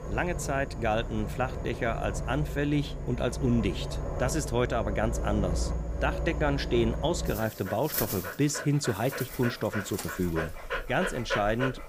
Lange Zeit galten Flachdächer als anfällig und als undicht. Das ist heute aber ganz anders. Dachdeckern stehen ausgereifte Baustoffe bis hin zu Heidtig-Kunststoffen zur Verfügung. Ganz entscheidend